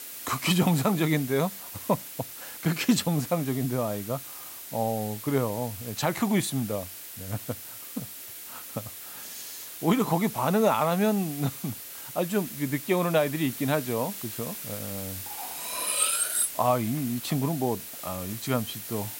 극히 정상적인데요? 극히 정상적인데요 아이가? 어 그래요 잘 크고 있습니다. 네. 오히려 거기 반응을 안 하면 아주 늦게 오는 아이들이 있긴 하죠. 그렇죠? 아이 이 친구는 뭐 아, 일찌감치 또